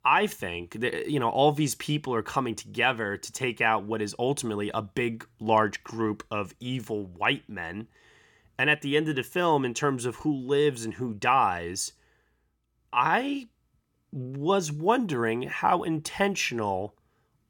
I think that, you know, all these people are coming together to take out what is ultimately a big, large group of evil white men. And at the end of the film, in terms of who lives and who dies, I was wondering how intentional